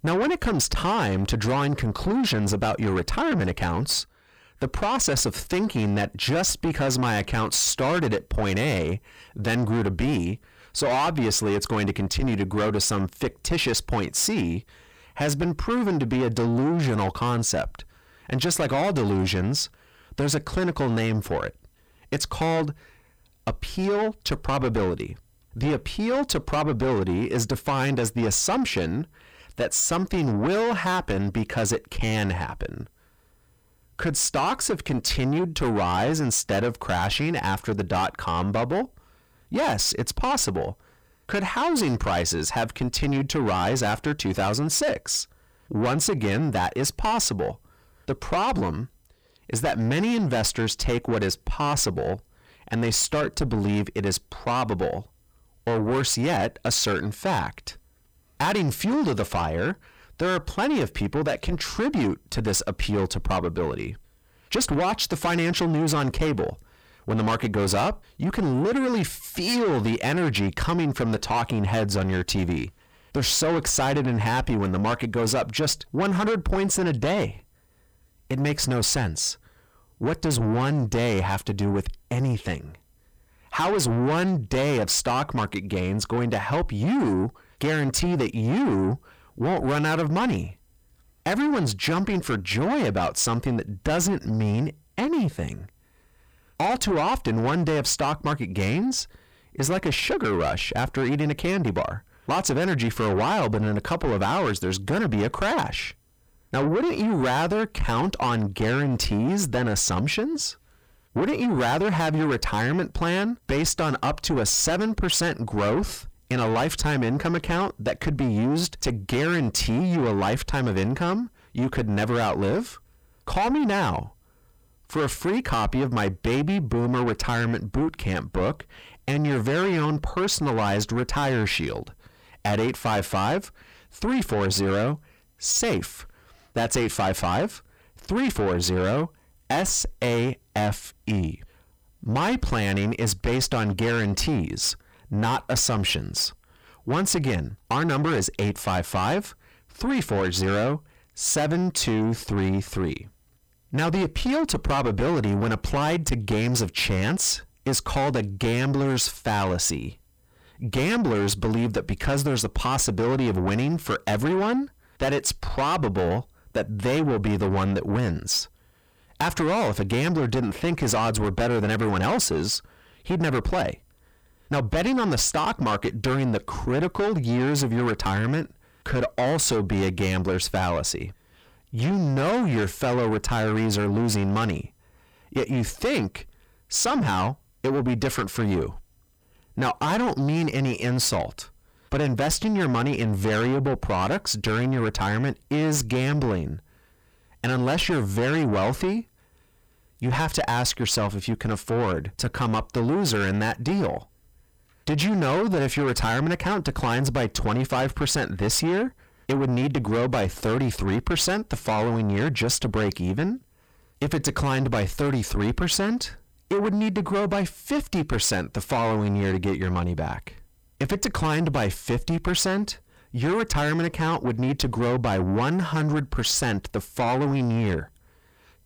Now, when it comes time to drawing conclusions about your retirement accounts, the process of thinking that just because my account started at point A, then grew to B, so obviously it's going to continue to grow to some fictitious point C, has been proven to be a delusional concept. And just like all delusions, there's a clinical name for it. It's called appeal to probability. The appeal to probability is defined as the assumption that something will happen because it can happen. Could stocks have continued to rise instead of crashing after the dot com bubble? Yes, it's possible. Could housing prices have continued to rise after 2006? Once again, that is possible. The problem. Is that many investors take what is possible and they start to believe it is probable, or worse yet, a certain fact. Adding fuel to the fire, there are plenty of people that contribute to this appeal to probability. Just watch the financial news on cable. When the market goes up, you can literally feel the energy coming from the talking heads on your TV. They're so excited and happy when the market goes up just 100 points in a day. It makes no sense. What does one day have to do with anything? How is one day of stock market gains going to help you guarantee that you won't run out of money? Everyone's jumping for joy about something that doesn't mean anything. All too often, one day of stock market gains is like a sugar rush after eating a candy bar. Lots of energy for a while, but in a couple of hours, there's going to be a crash. Now, wouldn't you rather count on guarantees than assumptions? Wouldn't you rather have your retirement plan based on up to a 7% growth in a lifetime income account that could be used to guarantee you a lifetime of income you could never outlive? Call me now for a free copy of my Baby Boomer Retirement Boot Camp book and your very own personalized Retire Shield at 855 340 SAFE. That's 855 340 safe My planning is based on guarantees, not assumptions. Once again, our number is 855 340 7233. Now, the appeal to probability when applied to games of chance is called a gambler's fallacy. Gamblers believe that because there's a possibility of winning for everyone, that it's probable that they will be the one that wins. After all, if a gambler didn't think his odds were better than everyone else's, he'd never play. Now, betting on the stock market during the critical years of your retirement could also be a gambler's fallacy. You know your fellow retirees are losing money, yet you think somehow it will be different for you. Now, I don't mean any insult. But investing your money in variable products during your retirement is gambling. And unless you're very wealthy, you have to ask yourself if you can afford to come up the loser in that deal. Did you know that if your retirement account declines by 25% this year, it would need to grow by 33% the following year just to break even? If it declined by 33%, it would need to grow by 50% the following year to get your money back. If it declined by 50%, your retirement account would need to grow by 100% the following year